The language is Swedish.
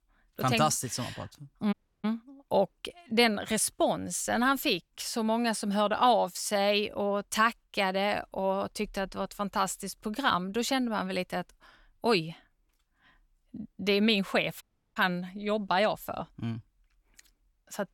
Då Fantastiskt tänkte... sommarpratare. Mm. Och den responsen han fick, så många som hörde av sig och tackade och tyckte att det var ett fantastiskt program. Då kände man väl lite att, oj, det är min chef, han jobbar jag för. Mm. Så att